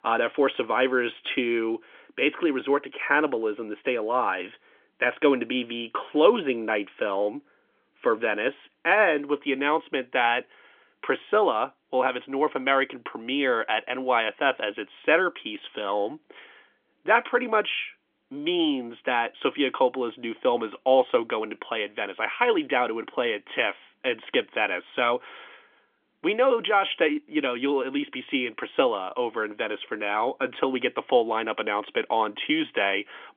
uh, that forced survivors to basically resort to cannibalism to stay alive, that's going to be the closing night film for Venice. And with the announcement that. Priscilla will have its North American premiere at NYFF as its centerpiece film. That pretty much means that Sofia Coppola's new film is also going to play at Venice. I highly doubt it would play at TIFF and skip Venice. So we know, Josh, that you know you'll at least be seeing Priscilla over in Venice for now until we get the full lineup announcement on Tuesday.